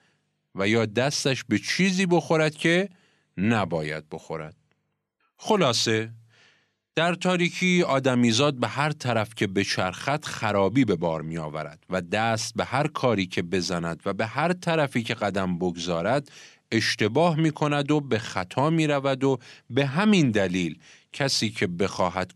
و یا دستش به چیزی بخورد که نباید بخورد. خلاصه در تاریکی آدمیزاد به هر طرف که به چرخت خرابی به بار می آورد و دست به هر کاری که بزند و به هر طرفی که قدم بگذارد اشتباه می کند و به خطا می رود و به همین دلیل کسی که بخواهد